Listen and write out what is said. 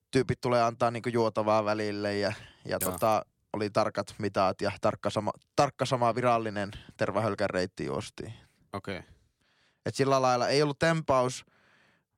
tyypit tulee antaa niinku juotavaa välille ja, ja tota, oli tarkat mitat ja tarkka sama, tarkka sama virallinen tervehölkän reitti juosti. Okei. Okay. Et sillä lailla ei ollut tempaus,